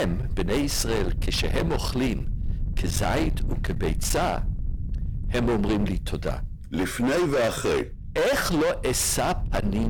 בני ישראל, כשהם אוכלים כזית וכביצה, הם אומרים לי תודה. לפני ואחרי. איך לא אשא